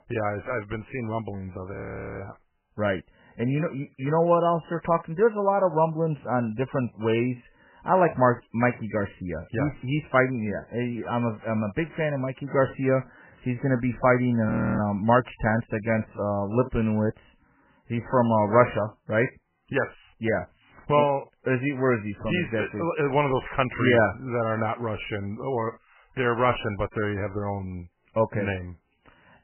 yeah I've been seeing rumblings of that right and you know you, you know what else they're talking there's a lot of rumblings on different ways. I like Mark, Mikey Garcia. Yes. He's, he's fighting. Yeah, I'm a I'm a big fan of Mikey Garcia. He's gonna be fighting in on uh, March 10th against uh, Lipinwitz. He's from uh, Russia, right? Yes. Yeah. Well, hey, is he where is he from? He's exactly, a, a, one of those countries yeah. that are not Russian or they're Russian but they have their own okay. name.